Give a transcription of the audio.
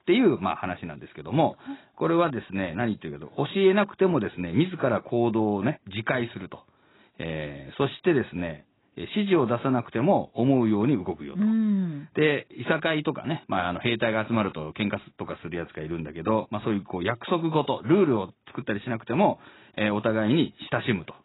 ていう、うんまあ、話なんですけどもこれはですね何言ってるけど教えなくてもですね自ら行動をね自戒すると。えー、そしてですね指示でいさかいとかね、まあ、あの兵隊が集まると喧嘩かとかするやつがいるんだけど、まあ、そういう,こう約束事ルールを作ったりしなくても、えー、お互いに親しむと